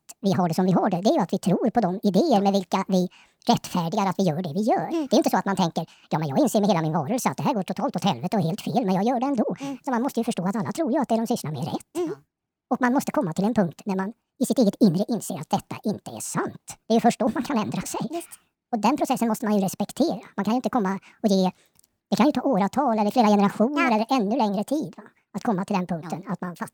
vi har det som vi har det. Det är ju att vi tror på de idéer ja. med vilka vi rättfärdigar att vi gör det vi gör. Mm. Det är ju inte så att man tänker, ja men jag inser med hela min varelse att det här går totalt åt helvete och helt fel men jag gör det ändå. Mm. Så man måste ju förstå att alla tror ju att det är de sysslar med är rätt. Mm. Och man måste komma till en punkt när man i sitt eget inre inser att detta inte är sant. Det är ju först då man kan ändra sig. Just. Och den processen måste man ju respektera. Man kan ju inte komma och ge, Det kan ju ta åratal eller flera generationer ja. eller ännu längre tid va? att komma till den punkten ja. att man